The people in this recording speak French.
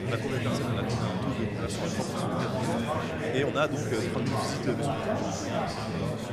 On a combien de personnes on a, on a un taux de conversion à 3% ou 4%. Ouais. Et on a donc euh, 3000 visites dessus.